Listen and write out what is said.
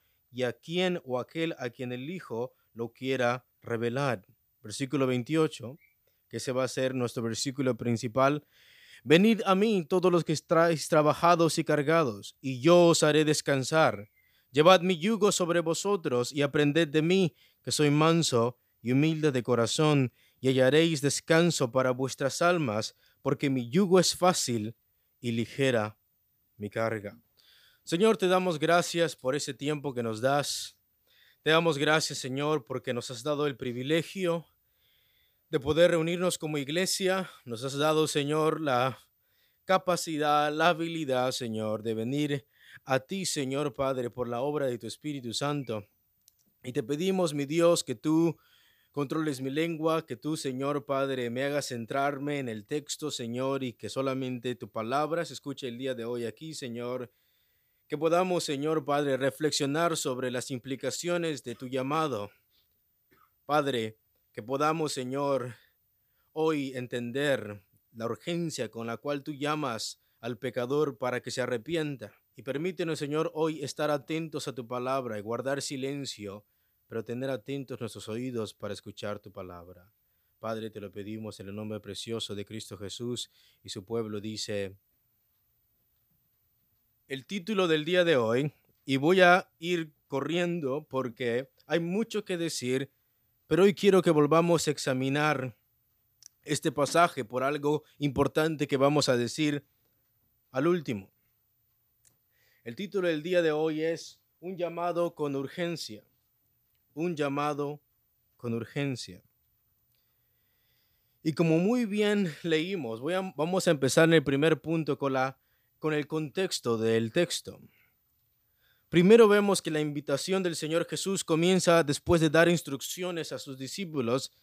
y a quien o aquel a quien el hijo lo quiera revelar. Versículo 28, que se va a ser nuestro versículo principal. Venid a mí todos los que estáis trabajados y cargados y yo os haré descansar. Llevad mi yugo sobre vosotros y aprended de mí que soy manso y humilde de corazón. Y hallaréis descanso para vuestras almas, porque mi yugo es fácil y ligera mi carga. Señor, te damos gracias por ese tiempo que nos das. Te damos gracias, Señor, porque nos has dado el privilegio de poder reunirnos como iglesia. Nos has dado, Señor, la capacidad, la habilidad, Señor, de venir a ti, Señor Padre, por la obra de tu Espíritu Santo. Y te pedimos, mi Dios, que tú controles mi lengua que tú Señor Padre me hagas centrarme en el texto Señor y que solamente tu palabra se escuche el día de hoy aquí Señor que podamos Señor Padre reflexionar sobre las implicaciones de tu llamado Padre que podamos Señor hoy entender la urgencia con la cual tú llamas al pecador para que se arrepienta y permítenos Señor hoy estar atentos a tu palabra y guardar silencio pero tener atentos nuestros oídos para escuchar tu palabra. Padre, te lo pedimos en el nombre precioso de Cristo Jesús y su pueblo. Dice el título del día de hoy, y voy a ir corriendo porque hay mucho que decir, pero hoy quiero que volvamos a examinar este pasaje por algo importante que vamos a decir al último. El título del día de hoy es Un llamado con urgencia un llamado con urgencia. Y como muy bien leímos, voy a, vamos a empezar en el primer punto con, la, con el contexto del texto. Primero vemos que la invitación del Señor Jesús comienza después de dar instrucciones a sus discípulos